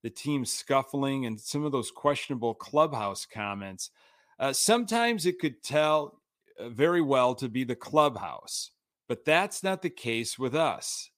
the team scuffling and some of those questionable clubhouse comments uh, sometimes it could tell very well to be the clubhouse but that's not the case with us.